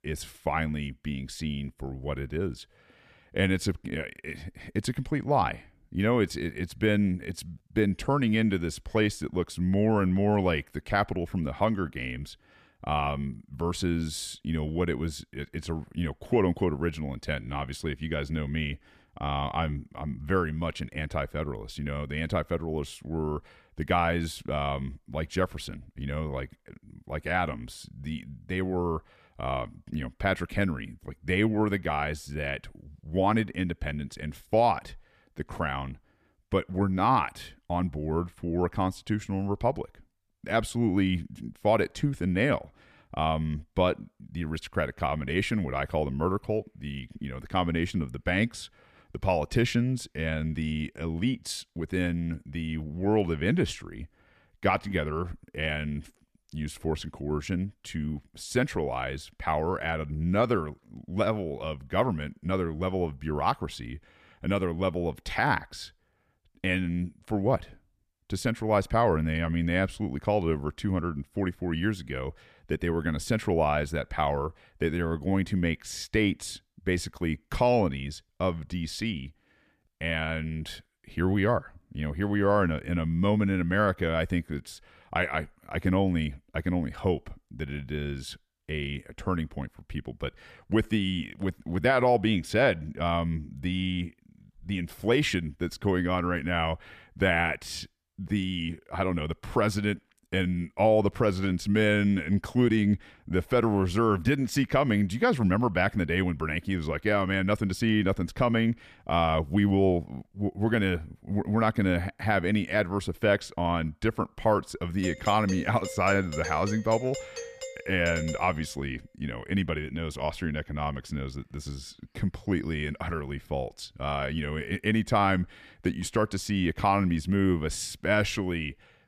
is finally being seen for what it is and it's a you know, it, it's a complete lie you know it's it, it's been it's been turning into this place that looks more and more like the capital from the hunger games um versus you know what it was it, it's a you know quote unquote original intent and obviously if you guys know me uh, I'm, I'm very much an anti-federalist. you know, the anti-federalists were the guys um, like jefferson, you know, like, like adams. The, they were, uh, you know, patrick henry, like they were the guys that wanted independence and fought the crown, but were not on board for a constitutional republic. absolutely fought it tooth and nail. Um, but the aristocratic combination, what i call the murder cult, the, you know, the combination of the banks, the politicians and the elites within the world of industry got together and used force and coercion to centralize power at another level of government another level of bureaucracy another level of tax and for what to centralize power and they i mean they absolutely called it over 244 years ago that they were going to centralize that power that they were going to make states basically colonies of d.c and here we are you know here we are in a, in a moment in america i think it's I, I i can only i can only hope that it is a, a turning point for people but with the with with that all being said um the the inflation that's going on right now that the i don't know the president and all the president's men, including the Federal Reserve, didn't see coming. Do you guys remember back in the day when Bernanke was like, "Yeah, man, nothing to see, nothing's coming. Uh, we will, we're gonna, we're not gonna have any adverse effects on different parts of the economy outside of the housing bubble." And obviously, you know, anybody that knows Austrian economics knows that this is completely and utterly false. Uh, you know, anytime that you start to see economies move, especially.